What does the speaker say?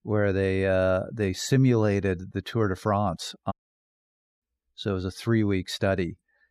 where they, uh, they simulated the Tour de France on So it was a three week study,